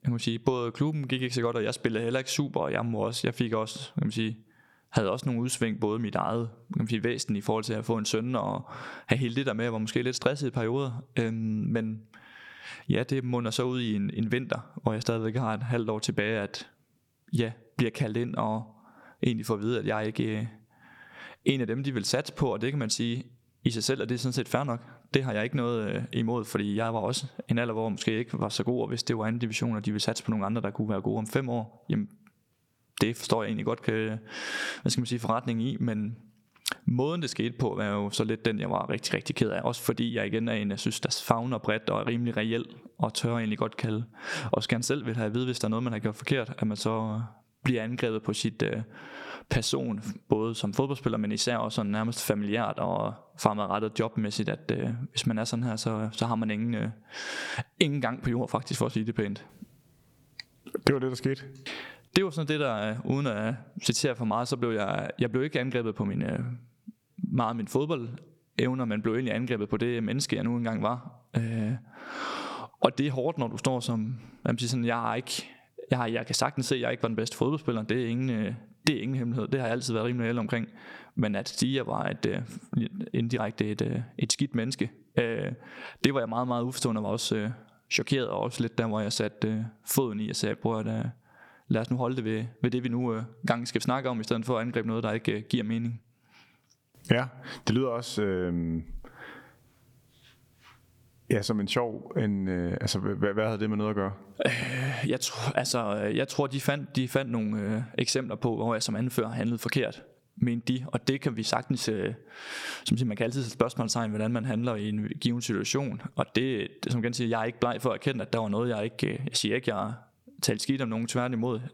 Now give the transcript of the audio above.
jeg sige, både klubben gik ikke så godt, og jeg spillede heller ikke super, og jeg, må også, jeg fik også, jeg kan sige, havde også nogle udsving, både mit eget man sige, væsen i forhold til at få en søn, og have hele det der med, hvor måske lidt stresset i perioder, øhm, men ja, det munder så ud i en, en, vinter, hvor jeg stadigvæk har et halvt år tilbage, at ja, bliver kaldt ind, og egentlig får at vide, at jeg ikke øh, en af dem, de vil satse på, og det kan man sige i sig selv, at det er sådan set fair nok, det har jeg ikke noget imod, fordi jeg var også en alder, hvor jeg måske ikke var så god, og hvis det var anden division, og de ville satse på nogle andre, der kunne være gode om fem år, jamen, det forstår jeg egentlig godt, kan, hvad skal man sige, i, men måden, det skete på, var jo så lidt den, jeg var rigtig, rigtig ked af, også fordi jeg igen er en, jeg synes, der fagner bredt og er rimelig reelt, og tør egentlig godt kalde, og skal han selv vil have at vide, hvis der er noget, man har gjort forkert, at man så bliver angrebet på sit person, både som fodboldspiller, men især også nærmest familiært, og fremadrettet jobmæssigt, at øh, hvis man er sådan her, så, så har man ingen, øh, ingen gang på jorden faktisk, for at sige det pænt. Det var det, der skete? Det var sådan det, der, øh, uden at citere for meget, så blev jeg, jeg blev ikke angrebet på min, meget min fodbold evner, men blev egentlig angrebet på det menneske, jeg nu engang var. Øh, og det er hårdt, når du står som, jeg sådan, jeg ikke, jeg, har, jeg kan sagtens se, at jeg ikke var den bedste fodboldspiller, det er ingen, øh, det er ingen hemmelighed, det har jeg altid været rimelig hel omkring men at det var et indirekte et, et skidt menneske. Det var jeg meget, meget uforstående, og var også chokeret og også lidt, der, hvor jeg satte foden i og sagde, bror, lad os nu holde det ved, ved det, vi nu gang skal snakke om, i stedet for at angribe noget, der ikke giver mening. Ja, det lyder også øh, ja som en sjov, en, øh, altså, hvad, hvad havde det med noget at gøre? Jeg, tr- altså, jeg tror, de fandt de fand nogle øh, eksempler på, hvor jeg som anfører handlede forkert mener de, og det kan vi sagtens som siger, man kan altid spørgsmålstegn ved hvordan man handler i en given situation og det, som kan jeg, jeg er ikke bleg for at erkende at der var noget, jeg ikke, jeg siger ikke jeg talte skidt om nogen tværtimod.